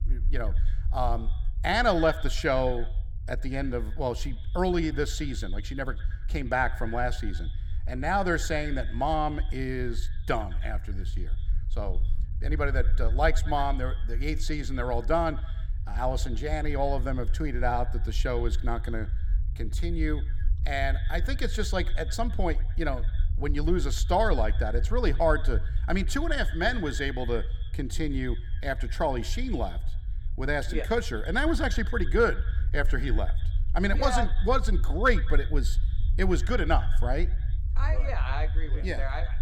you know, um, Anna left the show. At the end of, well, she early this season, like she never came back from last season. And now they're saying that mom is done after this year. So, anybody that uh, likes mom, the eighth season, they're all done. Uh, Allison Janney, all of them have tweeted out that the show is not gonna continue. And I think it's just like at some point, you know, when you lose a star like that, it's really hard to. I mean, Two and a Half Men was able to continue after Charlie Sheen left with Aston yeah. Kutcher, and that was actually pretty good. After he left, I mean, it yeah. wasn't wasn't great, but it was it was good enough, right? I but, yeah, I agree with yeah. you